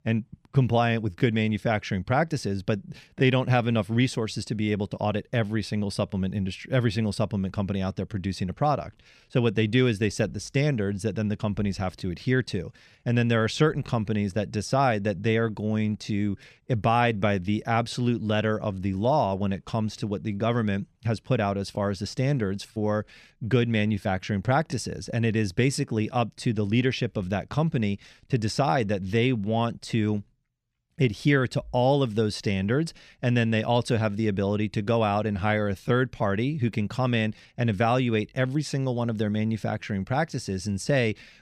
and Compliant with good manufacturing practices, but they don't have enough resources to be able to audit every single supplement industry, every single supplement company out there producing a product. So, what they do is they set the standards that then the companies have to adhere to. And then there are certain companies that decide that they are going to abide by the absolute letter of the law when it comes to what the government has put out as far as the standards for good manufacturing practices. And it is basically up to the leadership of that company to decide that they want to. Adhere to all of those standards. And then they also have the ability to go out and hire a third party who can come in and evaluate every single one of their manufacturing practices and say,